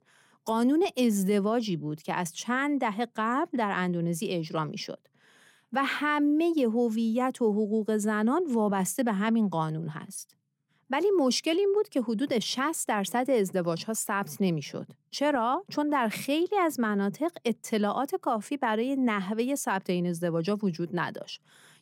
قانون ازدواجی بود که از چند دهه قبل در اندونزی اجرا میشد و همه هویت و حقوق زنان وابسته به همین قانون هست ولی مشکل این بود که حدود 60 درصد ازدواج ها ثبت نمیشد چرا؟ چون در خیلی از مناطق اطلاعات کافی برای نحوه ثبت این ازدواج ها وجود نداشت.